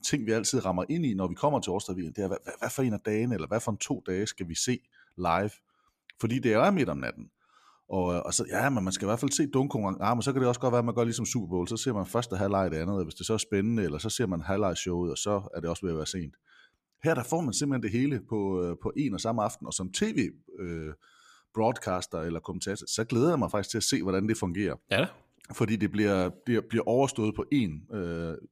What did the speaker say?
ting, vi altid rammer ind i, når vi kommer til Årstavien, det er, hvad, hvad for en af dagene, eller hvad for en to dage skal vi se live? Fordi det er midt om natten, og, og så, ja, men man skal i hvert fald se Dunko, ja, så kan det også godt være, at man gør ligesom Super Bowl, så ser man først og halvleg det andet, og hvis det så er spændende, eller så ser man halvleg showet, og så er det også ved at være sent. Her der får man simpelthen det hele på, på en og samme aften. Og som tv-broadcaster øh, eller kommentator, så glæder jeg mig faktisk til at se, hvordan det fungerer. Ja. Fordi det bliver det bliver overstået på en,